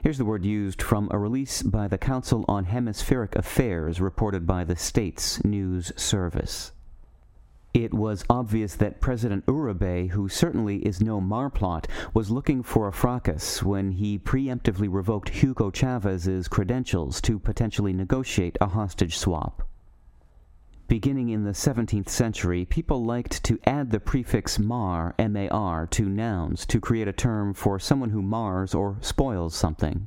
Here's the word used from a release by the Council on Hemispheric Affairs reported by the state's news service. It was obvious that President Uribe, who certainly is no Marplot, was looking for a fracas when he preemptively revoked Hugo Chavez's credentials to potentially negotiate a hostage swap beginning in the seventeenth century people liked to add the prefix mar, mar to nouns to create a term for someone who mars or spoils something